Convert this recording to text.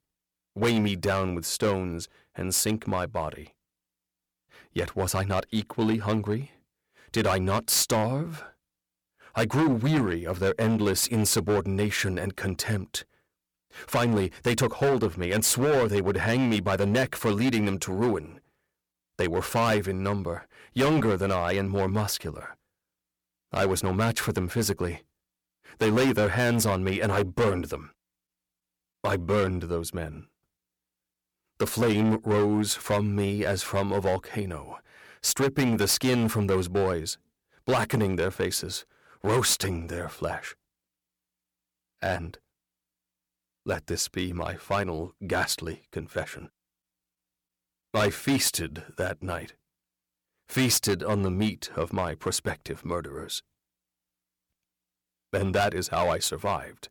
weigh me down with stones, and sink my body. Yet was I not equally hungry? Did I not starve? I grew weary of their endless insubordination and contempt. Finally, they took hold of me and swore they would hang me by the neck for leading them to ruin. They were five in number, younger than I and more muscular. I was no match for them physically. They laid their hands on me and I burned them. I burned those men. The flame rose from me as from a volcano. Stripping the skin from those boys, blackening their faces, roasting their flesh. And, let this be my final ghastly confession. I feasted that night, feasted on the meat of my prospective murderers. And that is how I survived.